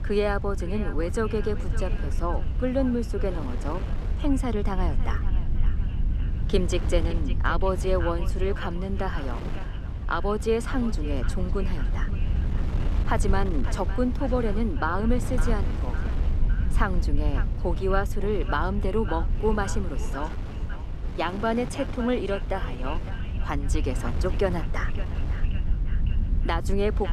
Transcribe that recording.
그의 아버지는 외적에게 붙잡혀서 끓는 물 속에 넣어져 팽살을 당하였다. 김직재는 아버지의 원수를 갚는다 하여 아버지의 상중에 종군하였다. 하지만 적군 토벌에는 마음을 쓰지 않고 상중에 고기와 술을 마음대로 먹고 마심으로써 양반의 채통을 잃었다 하여 관직에서 쫓겨났다. 나중에